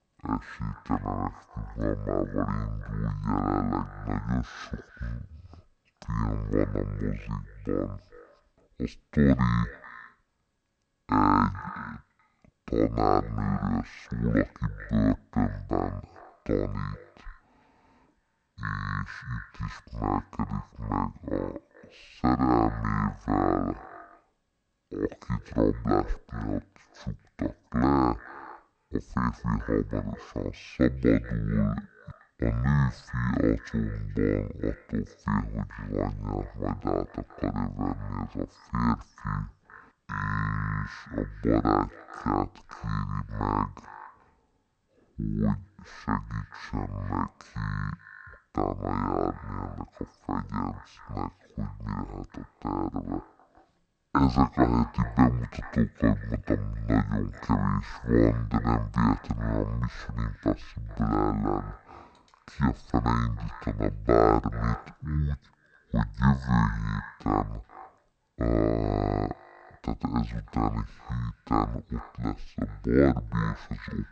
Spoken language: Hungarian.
esélytelenek nyugalmával indul jelenleg. Nagyon sok film van a mozikban. A sztori egy tanárnőről szól, aki börtönben tanít, és itt ismerkedik meg a szerelmével, akit rablás miatt csuktak le, a férfi hamarosan szabadul, a nőfi azonban attól fél, hogy az anyját majd át akarja venni ez a férfi, és a barátját kéri meg, hogy segítsen neki utána járni ennek a fegyencnek, hogy mi lehet a terve. Ezek a heti bemutatók, ahogy mondtam, nagyon kevés van, de nem véletlenül a Mission Impossible ellen ki a fene indítana bármit, úgy, hogy jövő héten, a, tehát ezutáni héten ott lesz a Barbie és az